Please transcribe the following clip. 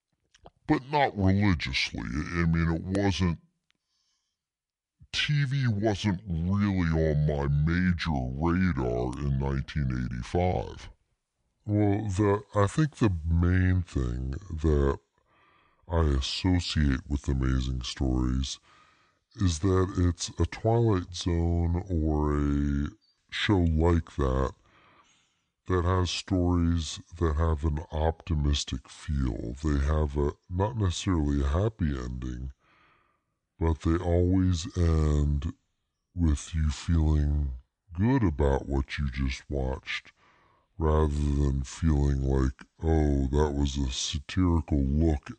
but not religiously. I mean, it wasn't tv wasn't really on my major radar in 1985 well the, i think the main thing that i associate with amazing stories is that it's a twilight zone or a show like that that has stories that have an optimistic feel they have a not necessarily a happy ending but they always end with you feeling good about what you just watched Rather than feeling like, oh, that was a satirical look